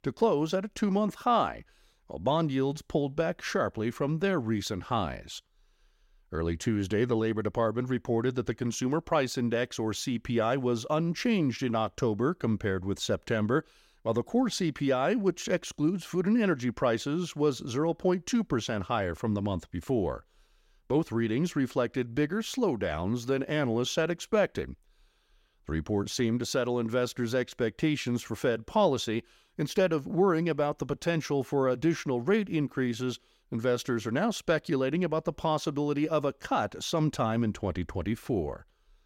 to close at a two month high while bond yields pulled back sharply from their recent highs. early tuesday the labor department reported that the consumer price index or cpi was unchanged in october compared with september while the core cpi which excludes food and energy prices was 0.2% higher from the month before. Both readings reflected bigger slowdowns than analysts had expected. The report seemed to settle investors' expectations for Fed policy. Instead of worrying about the potential for additional rate increases, investors are now speculating about the possibility of a cut sometime in 2024.